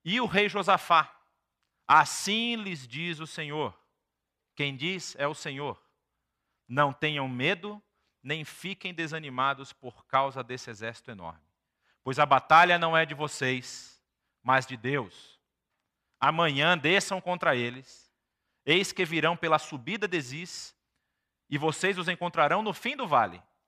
e o rei Josafá. Assim lhes diz o Senhor. Quem diz é o Senhor. Não tenham medo, nem fiquem desanimados por causa desse exército enorme. Pois a batalha não é de vocês, mas de Deus. Amanhã desçam contra eles, eis que virão pela subida de Zis. E vocês os encontrarão no fim do vale,